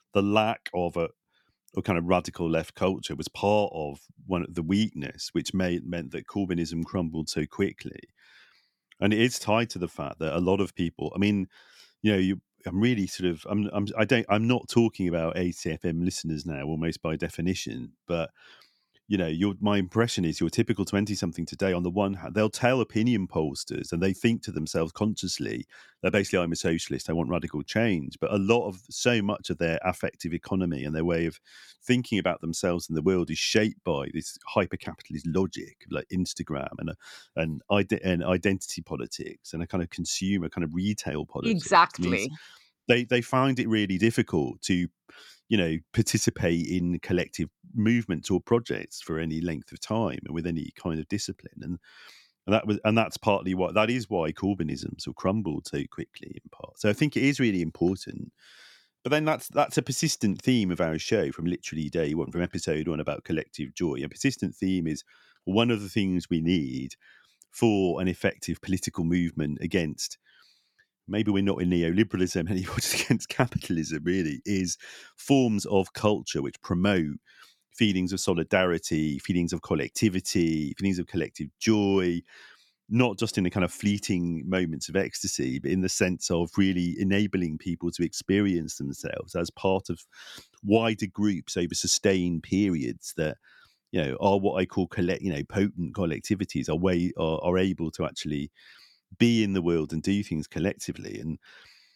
the lack of a or kind of radical left culture was part of one of the weakness which made meant that Corbynism crumbled so quickly. And it's tied to the fact that a lot of people I mean, you know, you I'm really sort of I'm I'm I am i am I'm not talking about ACFM listeners now, almost by definition, but you know, you're, my impression is your typical 20-something today, on the one hand, they'll tell opinion pollsters and they think to themselves consciously that basically I'm a socialist, I want radical change. But a lot of, so much of their affective economy and their way of thinking about themselves and the world is shaped by this hyper-capitalist logic, like Instagram and, a, and, ide- and identity politics and a kind of consumer, kind of retail politics. Exactly. Music they they find it really difficult to you know participate in collective movements or projects for any length of time and with any kind of discipline and, and that was and that's partly why, that is why corbinism so sort of crumbled so quickly in part so i think it is really important but then that's that's a persistent theme of our show from literally day one from episode 1 about collective joy a persistent theme is one of the things we need for an effective political movement against Maybe we're not in neoliberalism anymore. against capitalism, really. Is forms of culture which promote feelings of solidarity, feelings of collectivity, feelings of collective joy, not just in the kind of fleeting moments of ecstasy, but in the sense of really enabling people to experience themselves as part of wider groups over sustained periods that you know are what I call collect, you know, potent collectivities are way are, are able to actually be in the world and do things collectively and